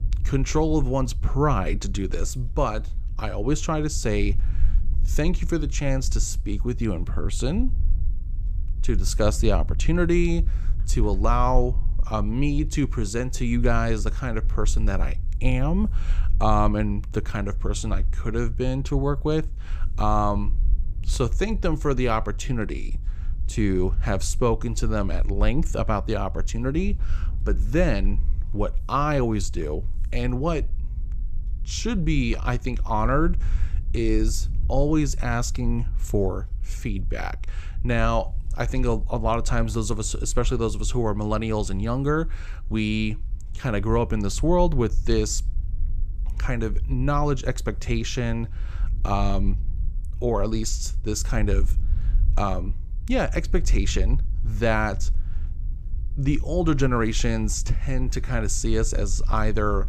control of one's pride to do this. But I always try to say thank you for the chance to speak with you in person. To discuss the opportunity to allow uh, me to present to you guys the kind of person that I am, um, and the kind of person I could have been to work with. Um, so thank them for the opportunity to have spoken to them at length about the opportunity. But then, what I always do, and what should be, I think, honored, is always asking for feedback. Now. I think a a lot of times, those of us, especially those of us who are millennials and younger, we kind of grow up in this world with this kind of knowledge expectation, um, or at least this kind of, um, yeah, expectation that the older generations tend to kind of see us as either